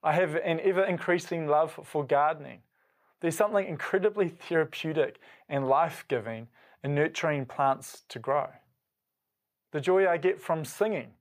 I have an ever increasing love for gardening. There's something incredibly therapeutic and life giving. And nurturing plants to grow. The joy I get from singing